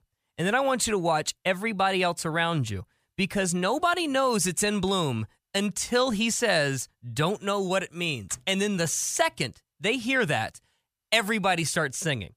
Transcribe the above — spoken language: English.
and then i want you to watch everybody else around you because nobody knows it's in bloom until he says don't know what it means and then the second they hear that everybody starts singing